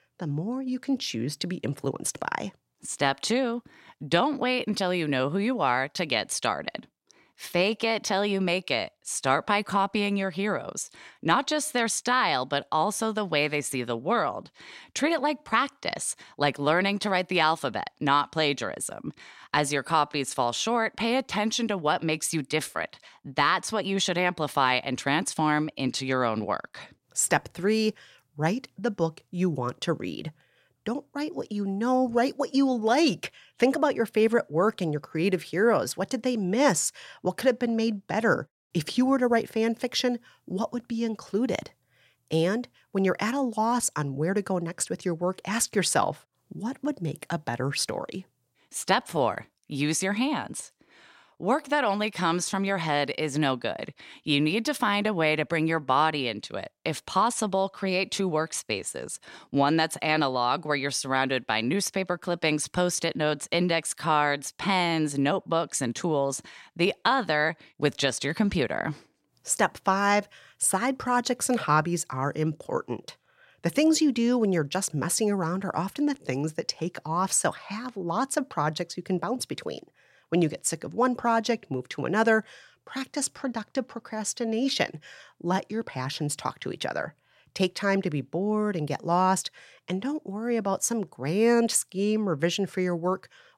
the more you can choose to be influenced by. Step two, don't wait until you know who you are to get started. Fake it till you make it. Start by copying your heroes, not just their style, but also the way they see the world. Treat it like practice, like learning to write the alphabet, not plagiarism. As your copies fall short, pay attention to what makes you different. That's what you should amplify and transform into your own work. Step three write the book you want to read. Don't write what you know, write what you like. Think about your favorite work and your creative heroes. What did they miss? What could have been made better? If you were to write fan fiction, what would be included? And when you're at a loss on where to go next with your work, ask yourself what would make a better story? Step four use your hands. Work that only comes from your head is no good. You need to find a way to bring your body into it. If possible, create two workspaces one that's analog, where you're surrounded by newspaper clippings, post it notes, index cards, pens, notebooks, and tools, the other with just your computer. Step five side projects and hobbies are important. The things you do when you're just messing around are often the things that take off, so have lots of projects you can bounce between. When you get sick of one project, move to another. Practice productive procrastination. Let your passions talk to each other. Take time to be bored and get lost. And don't worry about some grand scheme or vision for your work.